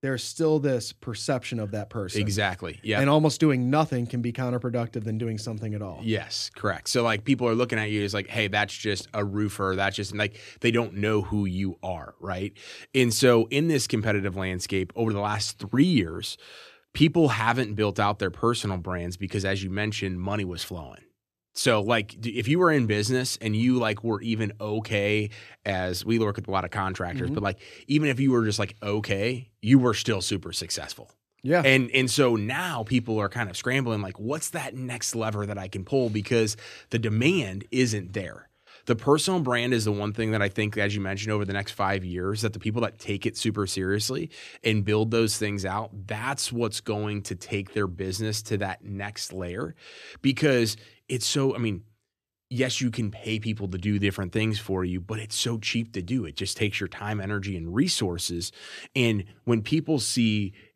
there's still this perception of that person. Exactly. Yeah. And almost doing nothing can be counterproductive than doing something at all. Yes, correct. So like people are looking at you as like, hey, that's just a roofer. That's just like they don't know who you are, right? And so in this competitive landscape, over the last three years, people haven't built out their personal brands because as you mentioned, money was flowing so like if you were in business and you like were even okay as we work with a lot of contractors mm-hmm. but like even if you were just like okay you were still super successful yeah and and so now people are kind of scrambling like what's that next lever that i can pull because the demand isn't there the personal brand is the one thing that i think as you mentioned over the next five years that the people that take it super seriously and build those things out that's what's going to take their business to that next layer because it's so, I mean, yes, you can pay people to do different things for you, but it's so cheap to do. It just takes your time, energy, and resources. And when people see,